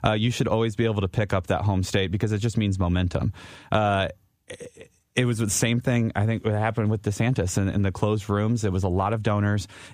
Uh, you should always be able to pick up that home state because it just means momentum. Uh, it was the same thing, I think, that happened with DeSantis in, in the closed rooms. It was a lot of donors